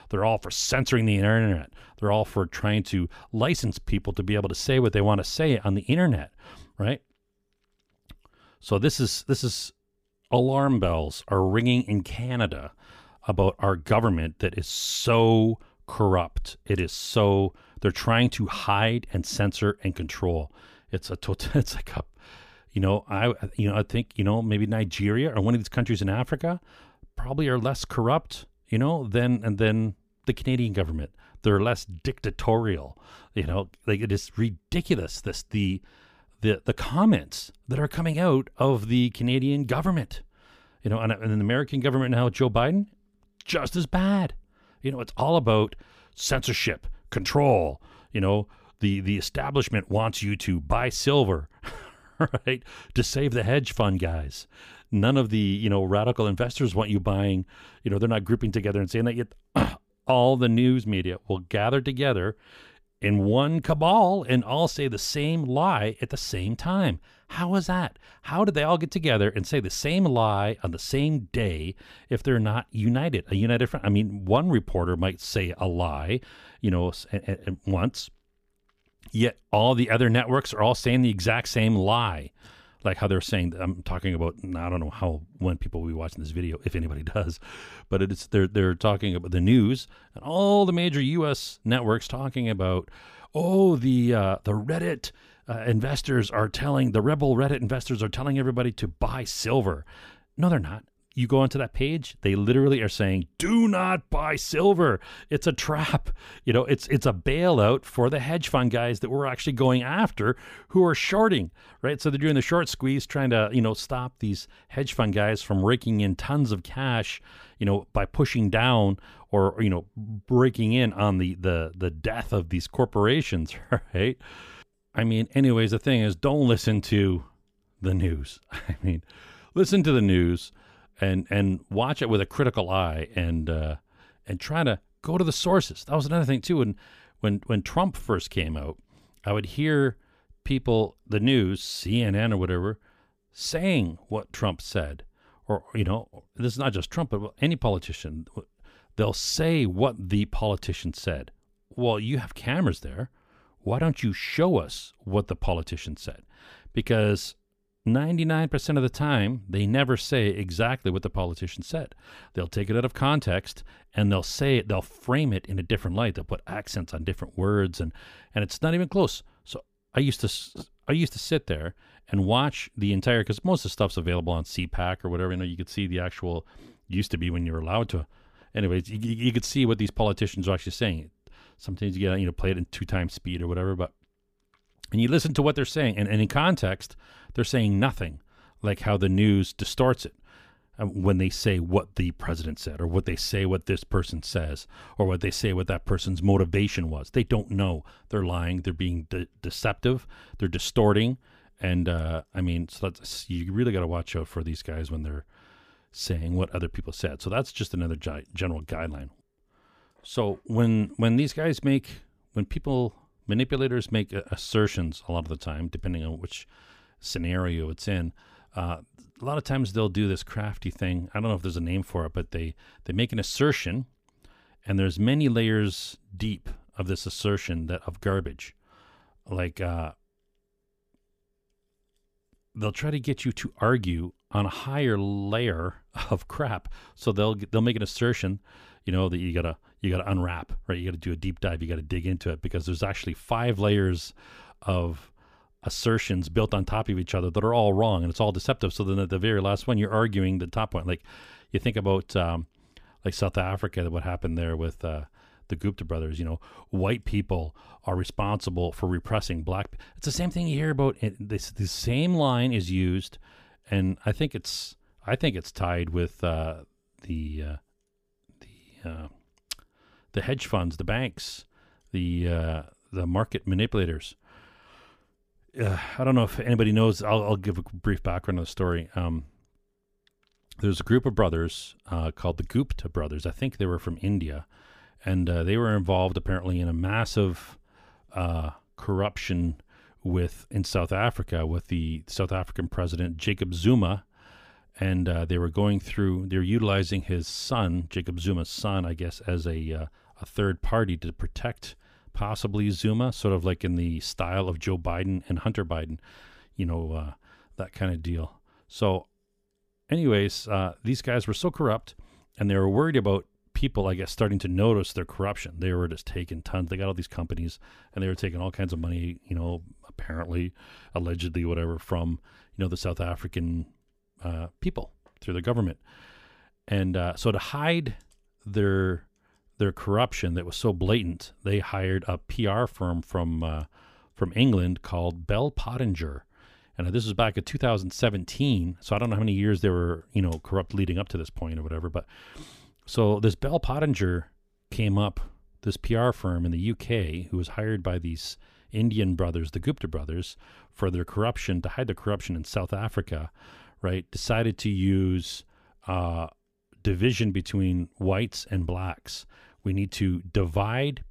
They're all for censoring the internet. They're all for trying to license people to be able to say what they want to say on the internet, right? So this is this is alarm bells are ringing in Canada about our government that is so corrupt. It is so—they're trying to hide and censor and control. It's a total. It's like a you know i you know i think you know maybe nigeria or one of these countries in africa probably are less corrupt you know than and then the canadian government they're less dictatorial you know like it is ridiculous this the the the comments that are coming out of the canadian government you know and and the american government now joe biden just as bad you know it's all about censorship control you know the the establishment wants you to buy silver Right to save the hedge fund, guys. None of the you know radical investors want you buying, you know, they're not grouping together and saying that yet. All the news media will gather together in one cabal and all say the same lie at the same time. How is that? How did they all get together and say the same lie on the same day if they're not united? A united front, I mean, one reporter might say a lie, you know, and, and once. Yet all the other networks are all saying the exact same lie, like how they're saying. I'm talking about. I don't know how when people will be watching this video. If anybody does, but it's they're they're talking about the news and all the major U.S. networks talking about. Oh, the uh, the Reddit uh, investors are telling the rebel Reddit investors are telling everybody to buy silver. No, they're not you go onto that page they literally are saying do not buy silver it's a trap you know it's it's a bailout for the hedge fund guys that we're actually going after who are shorting right so they're doing the short squeeze trying to you know stop these hedge fund guys from raking in tons of cash you know by pushing down or you know breaking in on the the the death of these corporations right i mean anyways the thing is don't listen to the news i mean listen to the news and and watch it with a critical eye and uh and try to go to the sources that was another thing too and when, when when Trump first came out i would hear people the news cnn or whatever saying what trump said or you know this is not just trump but any politician they'll say what the politician said well you have cameras there why don't you show us what the politician said because 99% of the time, they never say exactly what the politician said. They'll take it out of context and they'll say it, they'll frame it in a different light. They'll put accents on different words and, and it's not even close. So I used to, I used to sit there and watch the entire, cause most of the stuff's available on CPAC or whatever, you know, you could see the actual, used to be when you're allowed to. Anyways, you, you could see what these politicians are actually saying. Sometimes you get, you know, play it in two times speed or whatever, but and you listen to what they're saying and, and in context they're saying nothing like how the news distorts it uh, when they say what the president said or what they say what this person says or what they say what that person's motivation was they don't know they're lying they're being de- deceptive they're distorting and uh, i mean so that's you really got to watch out for these guys when they're saying what other people said so that's just another gi- general guideline so when when these guys make when people manipulators make assertions a lot of the time depending on which scenario it's in uh, a lot of times they'll do this crafty thing i don't know if there's a name for it but they they make an assertion and there's many layers deep of this assertion that of garbage like uh they'll try to get you to argue on a higher layer of crap so they'll they'll make an assertion you know that you gotta you gotta unwrap right you gotta do a deep dive you gotta dig into it because there's actually five layers of assertions built on top of each other that are all wrong and it's all deceptive so then at the very last one you're arguing the top one like you think about um like south africa what happened there with uh the Gupta brothers, you know, white people are responsible for repressing black. It's the same thing you hear about it. this. The same line is used. And I think it's, I think it's tied with, uh, the, uh, the, uh, the hedge funds, the banks, the, uh, the market manipulators. Uh, I don't know if anybody knows, I'll, I'll give a brief background on the story. Um, there's a group of brothers, uh, called the Gupta brothers. I think they were from India, and uh, they were involved apparently in a massive uh, corruption with in South Africa with the South African president Jacob Zuma, and uh, they were going through. They're utilizing his son Jacob Zuma's son, I guess, as a uh, a third party to protect possibly Zuma, sort of like in the style of Joe Biden and Hunter Biden, you know, uh, that kind of deal. So, anyways, uh, these guys were so corrupt, and they were worried about people i guess starting to notice their corruption they were just taking tons they got all these companies and they were taking all kinds of money you know apparently allegedly whatever from you know the south african uh, people through the government and uh, so to hide their their corruption that was so blatant they hired a pr firm from uh, from england called bell pottinger and this was back in 2017 so i don't know how many years they were you know corrupt leading up to this point or whatever but so this Bell Pottinger came up, this PR firm in the UK, who was hired by these Indian brothers, the Gupta brothers, for their corruption to hide the corruption in South Africa, right? Decided to use uh, division between whites and blacks. We need to divide